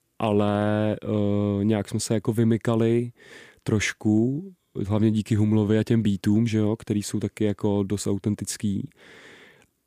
ale uh, nějak jsme se jako vymykali trošku, hlavně díky Humlovi a těm beatům, že jo, který jsou taky jako dost autentický.